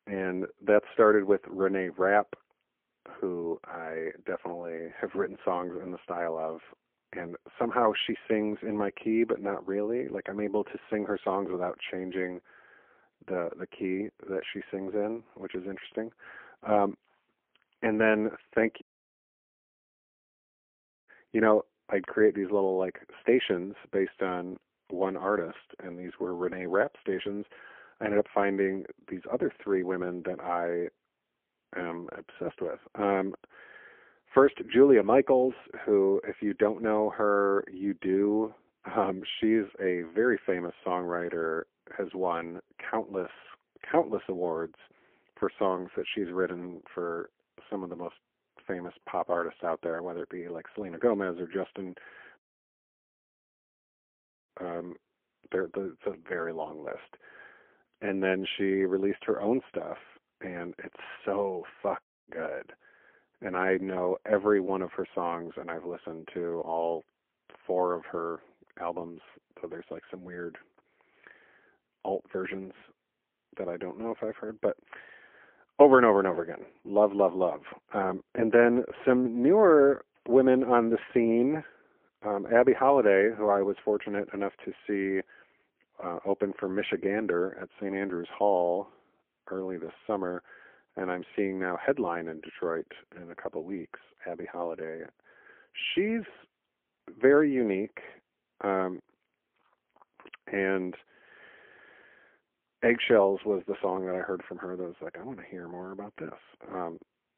and that started with Renee Rapp, who I definitely have written songs in the style of, and somehow she sings in my key, but not really. Like I'm able to sing her songs without changing the the key that she sings in, which is interesting. Um, and then thank you because you know. I'd create these little like stations based on one artist, and these were Renee rap stations. I ended up finding these other three women that I am obsessed with. Um first Julia Michaels, who if you don't know her, you do. Um she's a very famous songwriter, has won countless, countless awards for songs that she's written for some of the most Famous pop artists out there, whether it be like Selena Gomez or Justin um, there, it's a very long list. And then she released her own stuff and it's so fucking good. And I know every one of her songs and I've listened to all four of her albums. So there's like some weird alt versions that I don't know if I've heard, but over And over and over again, love, love, love. Um, and then some newer women on the scene, um, Abby Holiday, who I was fortunate enough to see uh, open for Michigander at St. Andrews Hall early this summer, and I'm seeing now headline in Detroit in a couple of weeks. Abby Holiday, she's very unique, um, and Eggshells was the song that I heard from her that was like, I want to hear more about this. Um,